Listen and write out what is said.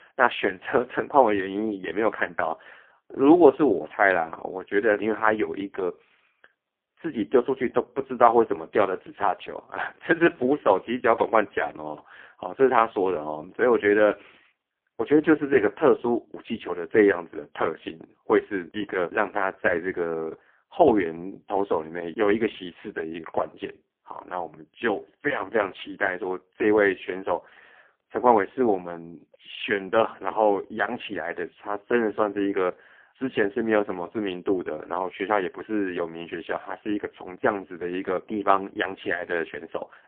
，那选择陈冠伟原因也没有看到，如果是我猜啦，我觉得因为他有一个。自己丢出去都不知道会怎么掉的紫叉球啊！这只捕手其脚管管讲哦，好、哦，这是他说的哦，所以我觉得，我觉得就是这个特殊武器球的这样子的特性，会是一个让他在这个后援投手里面有一个喜次的一个关键。好，那我们就非常非常期待说，这位选手陈冠伟是我们选的，然后养起来的，他真的算是一个。之前是没有什么知名度的，然后学校也不是有名学校，他是一个从这样子的一个地方养起来的选手